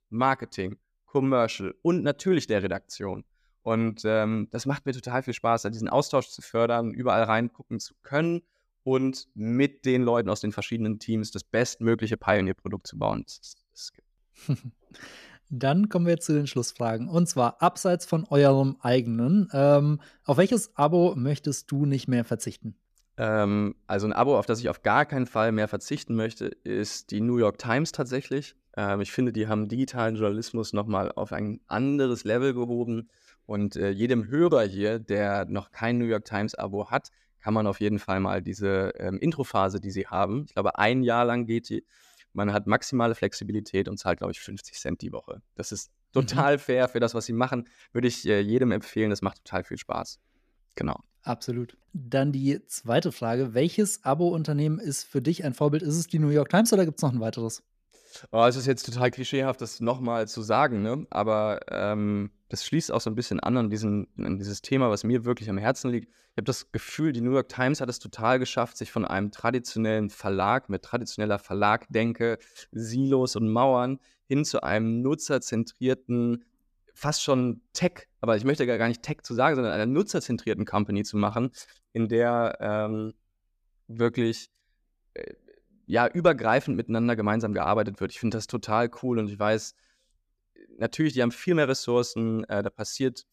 Marketing, Commercial und natürlich der Redaktion. Und ähm, das macht mir total viel Spaß, diesen Austausch zu fördern, überall reingucken zu können und mit den Leuten aus den verschiedenen Teams das bestmögliche Pioneer-Produkt zu bauen. Das ist, das ist... Dann kommen wir zu den Schlussfragen. Und zwar abseits von eurem eigenen: ähm, Auf welches Abo möchtest du nicht mehr verzichten? Ähm, also ein Abo, auf das ich auf gar keinen Fall mehr verzichten möchte, ist die New York Times tatsächlich. Ähm, ich finde, die haben digitalen Journalismus noch mal auf ein anderes Level gehoben. Und äh, jedem Hörer hier, der noch kein New York Times Abo hat, kann man auf jeden Fall mal diese ähm, Introphase, die sie haben. Ich glaube, ein Jahr lang geht die. Man hat maximale Flexibilität und zahlt, glaube ich, 50 Cent die Woche. Das ist total mhm. fair für das, was sie machen. Würde ich jedem empfehlen. Das macht total viel Spaß. Genau. Absolut. Dann die zweite Frage. Welches Abo-Unternehmen ist für dich ein Vorbild? Ist es die New York Times oder gibt es noch ein weiteres? Es oh, ist jetzt total klischeehaft, das nochmal zu sagen, ne? aber ähm, das schließt auch so ein bisschen an an, diesen, an dieses Thema, was mir wirklich am Herzen liegt. Ich habe das Gefühl, die New York Times hat es total geschafft, sich von einem traditionellen Verlag, mit traditioneller Verlagdenke, Silos und Mauern, hin zu einem nutzerzentrierten, fast schon tech, aber ich möchte gar nicht tech zu sagen, sondern einer nutzerzentrierten Company zu machen, in der ähm, wirklich... Äh, ja, übergreifend miteinander gemeinsam gearbeitet wird. Ich finde das total cool und ich weiß, natürlich, die haben viel mehr Ressourcen, äh, da passiert